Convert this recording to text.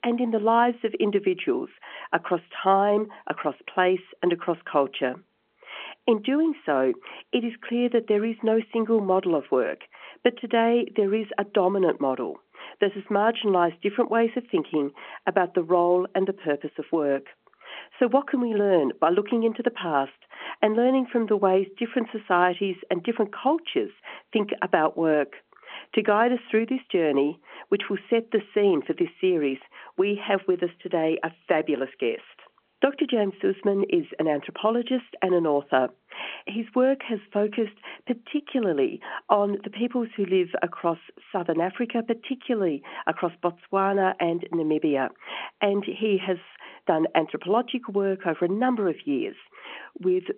and in the lives of individuals across time, across place, and across culture. In doing so, it is clear that there is no single model of work, but today there is a dominant model that has marginalised different ways of thinking about the role and the purpose of work. So, what can we learn by looking into the past and learning from the ways different societies and different cultures think about work? To guide us through this journey, which will set the scene for this series, we have with us today a fabulous guest. Dr. James Sussman is an anthropologist and an author. His work has focused particularly on the peoples who live across southern Africa, particularly across Botswana and Namibia. And he has done anthropological work over a number of years with